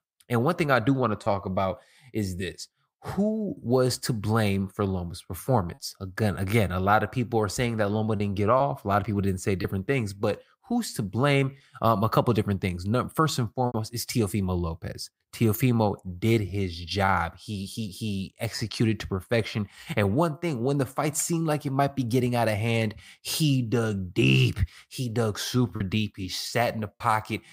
and one thing I do want to talk about is this: who was to blame for Loma's performance? Again, again, a lot of people are saying that Loma didn't get off. A lot of people didn't say different things, but who's to blame? Um, a couple of different things. First and foremost is Teofimo Lopez teofimo did his job he he he executed to perfection and one thing when the fight seemed like it might be getting out of hand he dug deep he dug super deep he sat in the pocket